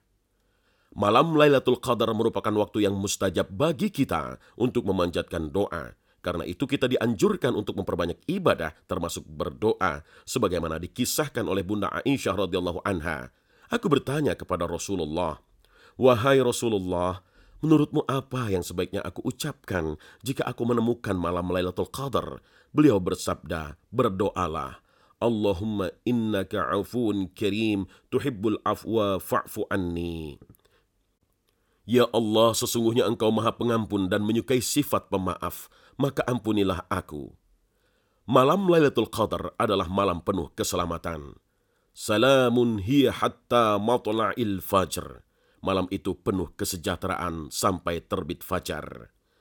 Malam Lailatul Qadar merupakan waktu yang mustajab bagi kita untuk memanjatkan doa. Karena itu kita dianjurkan untuk memperbanyak ibadah termasuk berdoa sebagaimana dikisahkan oleh Bunda Aisyah radhiyallahu anha. Aku bertanya kepada Rasulullah, wahai Rasulullah menurutmu apa yang sebaiknya aku ucapkan jika aku menemukan malam Lailatul Qadar? Beliau bersabda, berdoalah. Allahumma innaka afun kirim tuhibbul afwa fa'fu anni. Ya Allah, sesungguhnya engkau maha pengampun dan menyukai sifat pemaaf. Maka ampunilah aku. Malam Lailatul Qadar adalah malam penuh keselamatan. Salamun hiya hatta matla'il fajr. Malam itu penuh kesejahteraan sampai terbit fajar.